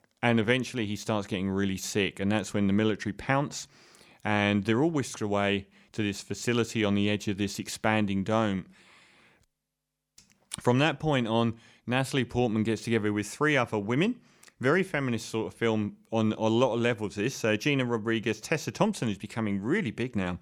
and eventually he starts getting really sick. And that's when the military pounce and they're all whisked away to this facility on the edge of this expanding dome. From that point on, Natalie Portman gets together with three other women. Very feminist sort of film on a lot of levels. This uh, Gina Rodriguez, Tessa Thompson is becoming really big now,